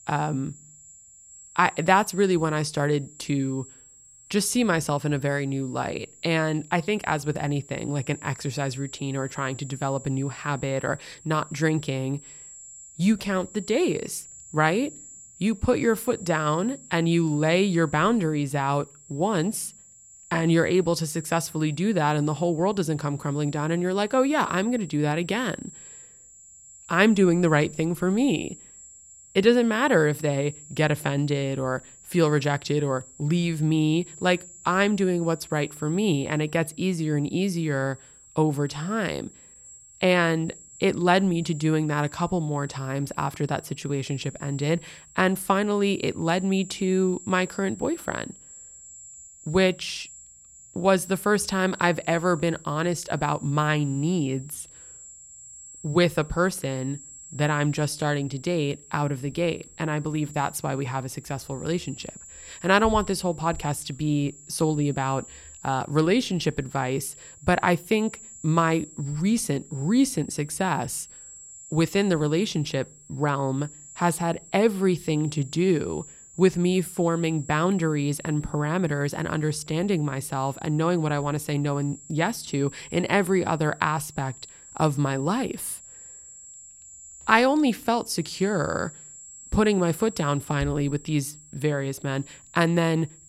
um, I, that's really when I started to. Just see myself in a very new light. And I think as with anything, like an exercise routine or trying to develop a new habit or not drinking, you count the days, right? You put your foot down and you lay your boundaries out once, and you're able to successfully do that and the whole world doesn't come crumbling down. and you're like, oh yeah, I'm gonna do that again. I'm doing the right thing for me. It doesn't matter if they get offended or feel rejected or leave me, like I'm doing what's right for me and it gets easier and easier over time. And it led me to doing that a couple more times after that situationship ended, and finally it led me to my current boyfriend, which was the first time I've ever been honest about my needs with a person. That I'm just starting to date out of the gate. And I believe that's why we have a successful relationship. And I don't want this whole podcast to be solely about uh, relationship advice, but I think my recent, recent success within the relationship realm has had everything to do with me forming boundaries and parameters and understanding myself and knowing what I wanna say no and yes to in every other aspect of my life i only felt secure putting my foot down finally with these various men and then